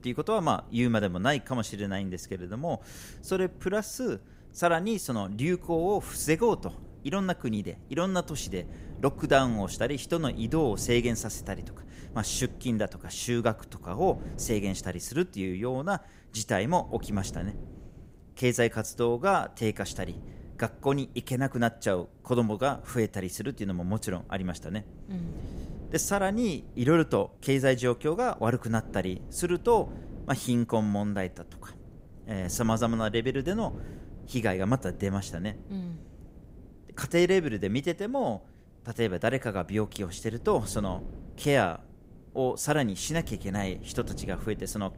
いうことはまあ言うまでもないかもしれないんですけれどもそれプラスさらにその流行を防ごうといろんな国でいろんな都市でロックダウンをしたり人の移動を制限させたりとか、まあ、出勤だとか就学とかを制限したりするというような事態も起きましたね。経済活動が低下したり、学校に行けなくなっちゃう子どもが増えたりするっていうのももちろんありましたね。うん、でさらにいろいろと経済状況が悪くなったりすると、まあ、貧困問題だとかさまざまなレベルでの被害がまた出ましたね。うん、家庭レベルで見てても例えば誰かが病気をしてるとそのケアをさらにしなきゃいけない人たちが増えてその